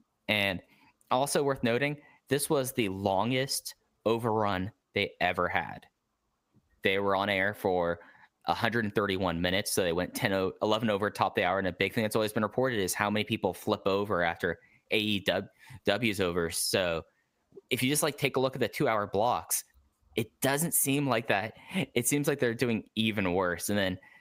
And also worth noting, this was the longest overrun they ever had. They were on air for 131 minutes, so they went 10, o- 11 over top of the hour. And a big thing that's always been reported is how many people flip over after AEW is over. So if you just like take a look at the two-hour blocks, it doesn't seem like that. It seems like they're doing even worse, and then.